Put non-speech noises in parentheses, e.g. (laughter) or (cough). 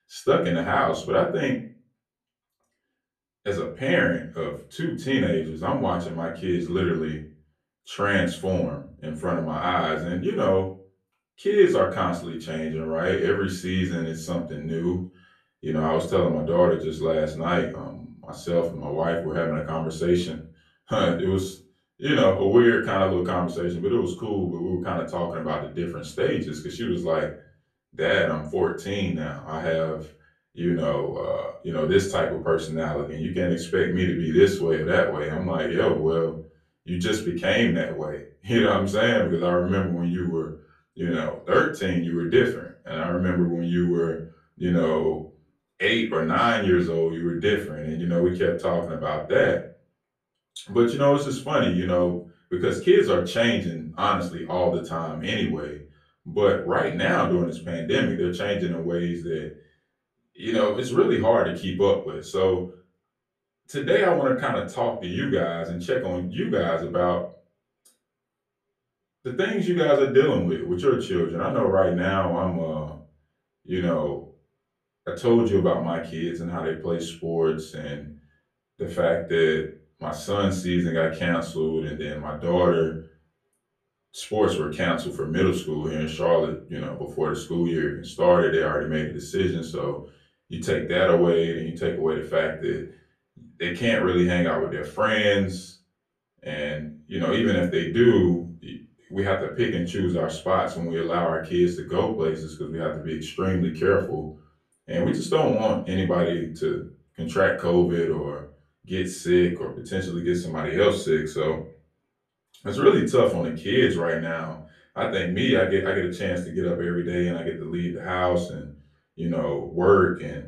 stuck in the house. But I think as a parent of two teenagers, I'm watching my kids literally transform in front of my eyes. And you know, kids are constantly changing. Right, every season it's something new. You know, I was telling my daughter just last night. Um, myself and my wife were having a conversation. (laughs) it was. You know, a weird kind of little conversation, but it was cool. But we were kind of talking about the different stages because she was like, "Dad, I'm 14 now. I have, you know, uh, you know this type of personality, and you can't expect me to be this way or that way." I'm like, "Yo, well, you just became that way." You know what I'm saying? Because I remember when you were, you know, 13, you were different, and I remember when you were, you know, eight or nine years old, you were different, and you know, we kept talking about that. But you know it's just funny, you know, because kids are changing honestly all the time anyway, but right now during this pandemic they're changing in ways that you know, it's really hard to keep up with. So today I want to kind of talk to you guys and check on you guys about the things you guys are dealing with with your children. I know right now I'm uh you know, I told you about my kids and how they play sports and the fact that my son's season got canceled and then my daughter sports were canceled for middle school here in charlotte you know before the school year even started they already made a decision so you take that away then you take away the fact that they can't really hang out with their friends and you know even if they do we have to pick and choose our spots when we allow our kids to go places because we have to be extremely careful and we just don't want anybody to contract covid or Get sick or potentially get somebody else sick, so it's really tough on the kids right now. I think me, I get I get a chance to get up every day and I get to leave the house and you know work and